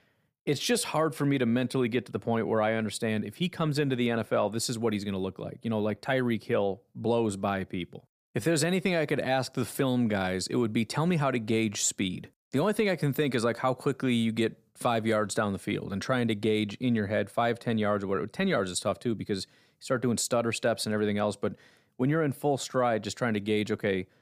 it's just hard for me to mentally get to the point where I understand if he comes into the NFL, this is what he's going to look like. You know, like Tyreek Hill blows by people. If there's anything I could ask the film guys, it would be tell me how to gauge speed the only thing i can think is like how quickly you get five yards down the field and trying to gauge in your head five ten yards or what ten yards is tough too because you start doing stutter steps and everything else but when you're in full stride just trying to gauge okay